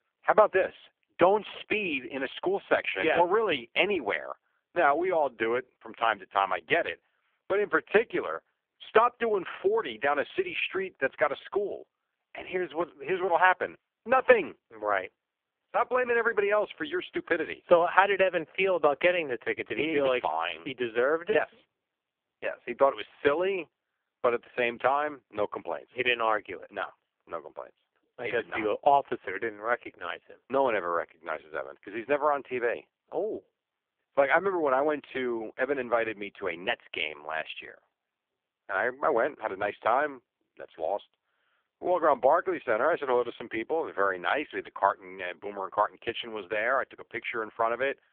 How about this? Don't speed in a school section yes. or really anywhere. Now we all do it from time to time. I get it, but in particular, stop doing forty down a city street that's got a school. And here's what here's what'll happen: nothing. Right. Stop blaming everybody else for your stupidity. So, how did Evan feel about getting the ticket? Did he, he feel like fine. he deserved it? Yes, yes. He thought it was silly, but at the same time, no complaints. He didn't argue it. No, no complaints. I he guess the not. officer didn't recognize him. No one ever recognizes Evan because he's never on TV. Oh. It's so like, I remember when I went to, Evan invited me to a Nets game last year. And I, I went, had a nice time, Nets lost. Walk around Barclays Center. I said hello to some people. very nice. We had the carton, uh, Boomer and Carton Kitchen was there. I took a picture in front of it.